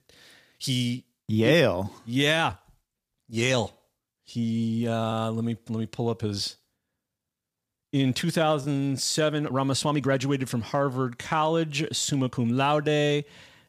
he yale he, yeah yale he uh let me let me pull up his in 2007, Ramaswamy graduated from Harvard College, summa cum laude,